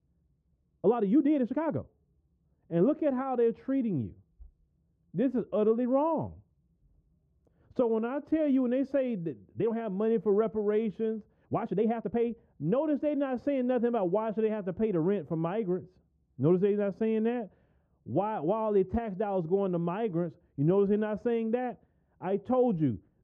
a lot of you did in Chicago, and look at how they're treating you. This is utterly wrong. So when I tell you, when they say that they don't have money for reparations, why should they have to pay? Notice they're not saying nothing about why should they have to pay the rent for migrants. Notice they're not saying that. Why? Why are the tax dollars going to migrants? You notice they're not saying that. I told you